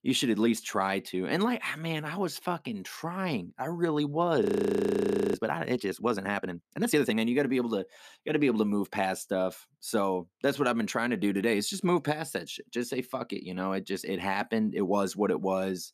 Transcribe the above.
you should at least try to. And like, man, I was fucking trying. I really was, but I, it just wasn't happening. And that's the other thing, man. You got to be able to, you got to be able to move past stuff. So that's what I've been trying to do today. Is just move past that shit. Just say fuck it. You know, it just it happened. It was what it was.